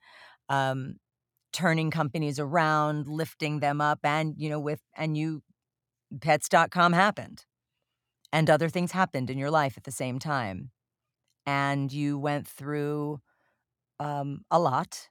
um, turning companies around, lifting them up, and you know, with and you, pets.com happened and other things happened in your life at the same time. And you went through um, a lot,